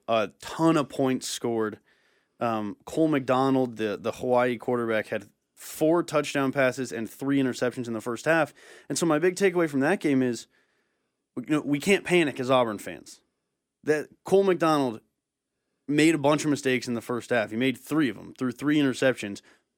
A ton of points scored. Um, Cole McDonald, the the Hawaii quarterback, had four touchdown passes and three interceptions in the first half and so my big takeaway from that game is you know, we can't panic as auburn fans that cole mcdonald made a bunch of mistakes in the first half he made three of them through three interceptions